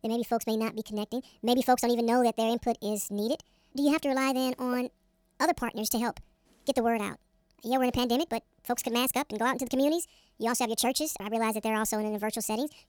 then maybe folks may not be connecting. Maybe folks don't even know that their input is needed. Do you have to rely then on other partners to help get the word out? Yeah, we're in a pandemic, but folks could mask up and go out into the communities. You also have your churches. I realize that they're also in a virtual settings.